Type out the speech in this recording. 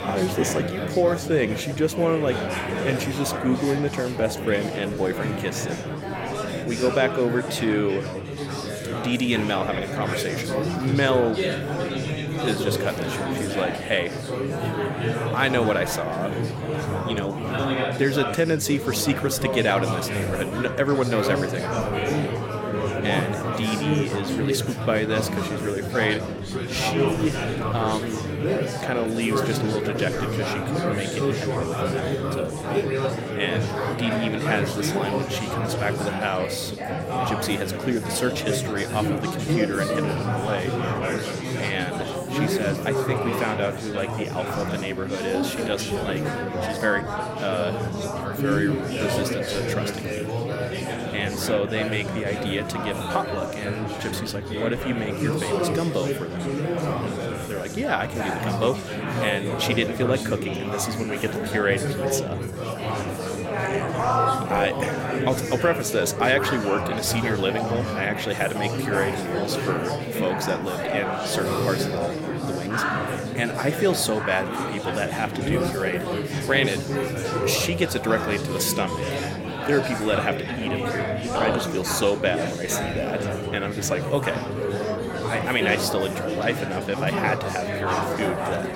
I was just like, you poor thing. She just wanted, like, and she's just Googling the term best friend and boyfriend kissing. We go back over to. DD Dee Dee and Mel having a conversation. Mel is just cutting the shit. She's like, "Hey, I know what I saw. You know, there's a tendency for secrets to get out in this neighborhood. No- everyone knows everything about anybody." And Dee, Dee is really spooked by this cuz she's really afraid. She um, kind of leaves just a little dejected cuz she couldn't make any headway with Mel to be and DD Dee Dee even has this line when she comes back to the house gypsy has cleared the search history off of the computer and hid it in a way and she says i think we found out who like the alpha of the neighborhood is she doesn't like she's very uh very resistant to trusting people and so they make the idea to give a potluck and gypsy's like what if you make your famous gumbo for them and and they're like yeah i can do the gumbo and she didn't feel like cooking and this is when we get the pureed pizza and i I'll t- I'll preface this. I actually worked in a senior living home and I actually had to make pureed meals for folks that lived in certain parts of the, the wings. And I feel so bad for people that have to do pureed. Granted, she gets it directly into the stomach. There are people that have to eat a pureed. And oh. I just feel so bad when I see that. And I'm just like, okay. I, I mean, I still enjoy life enough if I had to have pureed food that